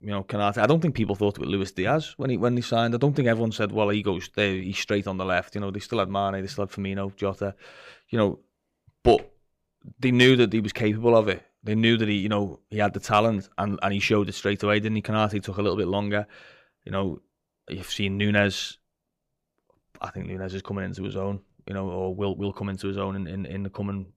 You know, Canati. I don't think people thought about Luis Diaz when he when he signed. I don't think everyone said, Well, he goes they, he's straight on the left. You know, they still had Mane, they still had Firmino, Jota. You know, but they knew that he was capable of it. They knew that he, you know, he had the talent and, and he showed it straight away, didn't he? Canate took a little bit longer. You know, you've seen Nunes I think Nunes is coming into his own, you know, or will will come into his own in, in, in the coming